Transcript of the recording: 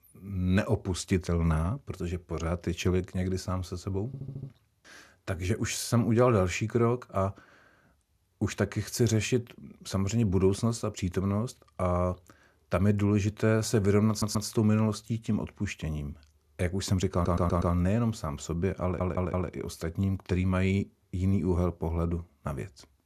neopustitelná, protože pořád je člověk někdy sám se sebou. Takže už jsem udělal další krok a. Už taky chci řešit samozřejmě budoucnost a přítomnost a tam je důležité se vyrovnat s tou minulostí tím odpuštěním. Jak už jsem říkal, nejenom sám sobě, ale i ostatním, který mají jiný úhel pohledu na věc.